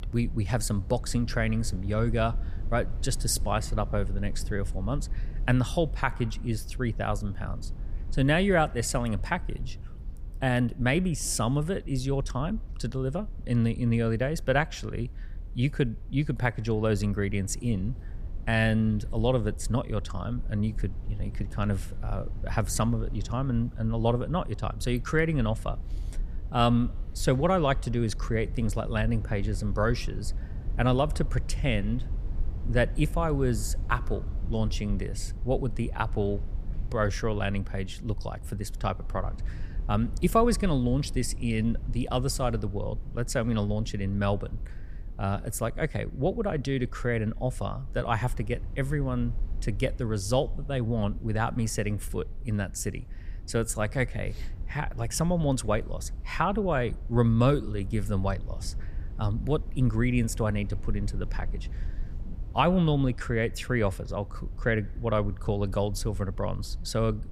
we, we have some boxing training, some yoga, right just to spice it up over the next three or four months. And the whole package is 3,000 pounds. So now you're out there selling a package and maybe some of it is your time to deliver in the in the early days, but actually you could you could package all those ingredients in. And a lot of it's not your time, and you could, you know, you could kind of uh, have some of it your time, and, and a lot of it not your time. So you're creating an offer. Um, so what I like to do is create things like landing pages and brochures, and I love to pretend that if I was Apple launching this, what would the Apple brochure or landing page look like for this type of product? Um, if I was going to launch this in the other side of the world, let's say I'm going to launch it in Melbourne. Uh, it's like, okay, what would I do to create an offer that I have to get everyone to get the result that they want without me setting foot in that city? So it's like, okay, how, like someone wants weight loss. How do I remotely give them weight loss? Um, what ingredients do I need to put into the package? I will normally create three offers. I'll create a, what I would call a gold, silver, and a bronze. So a,